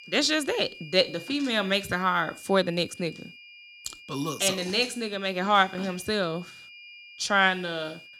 that's just that. That the female makes it hard for the next nigga. But look. And so. the next nigga make it hard for himself, trying to